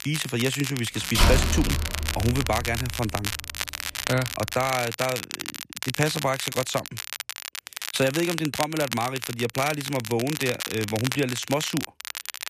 for jeg synes jo vi skal spise frisk tun og hun vil bare gerne have fondang ja og der der det passer bare ikke så godt sammen så jeg ved ikke, om det er en drøm eller et mareridt, fordi jeg plejer ligesom at vågne der, øh, hvor hun bliver lidt småsur.